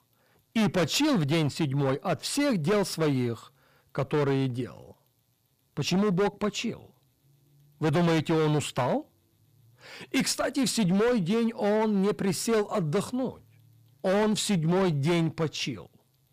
и почил в день седьмой от всех дел своих, которые делал. Почему Бог почил? Вы думаете, Он устал? И, кстати, в седьмой день Он не присел отдохнуть. Он в седьмой день почил.